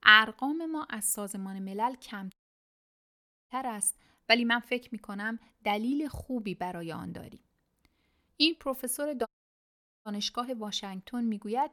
ارقام ما از سازمان ملل کمتر است ولی من فکر می دلیل خوبی برای آن داریم. این پروفسور دانشگاه واشنگتن می